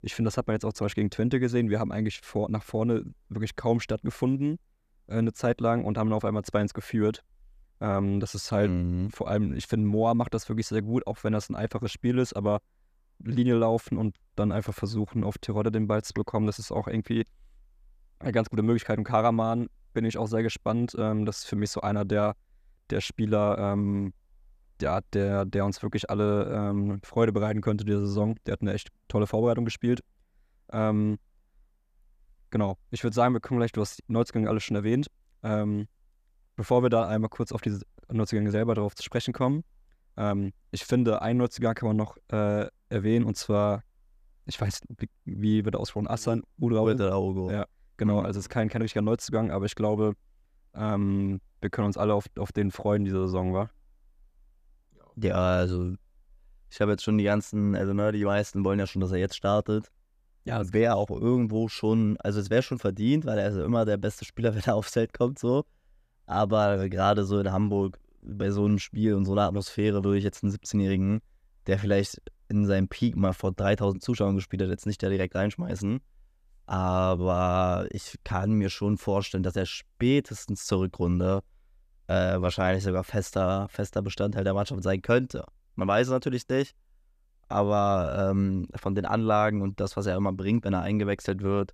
ich finde, das hat man jetzt auch zum Beispiel gegen Twente gesehen. Wir haben eigentlich vor, nach vorne wirklich kaum stattgefunden äh, eine Zeit lang und haben dann auf einmal 2-1 geführt. Ähm, das ist halt mhm. vor allem, ich finde, Moa macht das wirklich sehr gut, auch wenn das ein einfaches Spiel ist, aber... Linie laufen und dann einfach versuchen, auf Tirol den Ball zu bekommen. Das ist auch irgendwie eine ganz gute Möglichkeit. Und Karaman bin ich auch sehr gespannt. Ähm, das ist für mich so einer der, der Spieler, ähm, der, der, der uns wirklich alle ähm, Freude bereiten könnte dieser Saison. Der hat eine echt tolle Vorbereitung gespielt. Ähm, genau. Ich würde sagen, wir kommen gleich, du hast Neuzgang alles schon erwähnt. Ähm, bevor wir da einmal kurz auf die Neuzugänge selber drauf zu sprechen kommen. Ich finde, einen Neuzugang kann man noch äh, erwähnen, und zwar, ich weiß nicht, wie wird er ausgesprochen, Assan Oudraogo? U-rao? ja Genau, also es ist kein, kein richtiger Neuzugang, aber ich glaube, ähm, wir können uns alle auf, auf den freuen, die dieser Saison war. Ja, also ich habe jetzt schon die ganzen, also ne, die meisten wollen ja schon, dass er jetzt startet. Ja, es wäre auch sein. irgendwo schon, also es wäre schon verdient, weil er ist ja immer der beste Spieler, wenn er aufs Feld kommt so. Aber gerade so in Hamburg, bei so einem Spiel und so einer Atmosphäre würde ich jetzt einen 17-Jährigen, der vielleicht in seinem Peak mal vor 3000 Zuschauern gespielt hat, jetzt nicht da direkt reinschmeißen. Aber ich kann mir schon vorstellen, dass er spätestens zur Rückrunde äh, wahrscheinlich sogar fester fester Bestandteil der Mannschaft sein könnte. Man weiß natürlich nicht, aber ähm, von den Anlagen und das, was er immer bringt, wenn er eingewechselt wird,